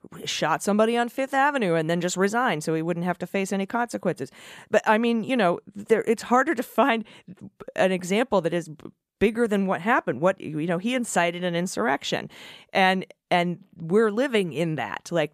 shot somebody on fifth avenue and then just resigned so he wouldn't have to face any consequences but i mean you know there it's harder to find an example that is bigger than what happened what you know he incited an insurrection and and we're living in that